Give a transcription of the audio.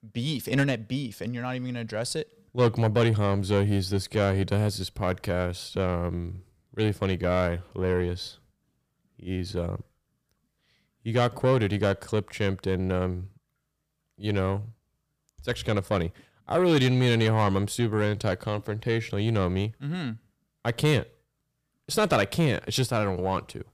beef, internet beef, and you're not even going to address it. Look, my buddy Hamza, he's this guy. He has this podcast. Um, really funny guy. Hilarious. He's uh, He got quoted. He got clip chimped. And, um, you know, it's actually kind of funny. I really didn't mean any harm. I'm super anti confrontational. You know me. Mm-hmm. I can't. It's not that I can't. It's just that I don't want to.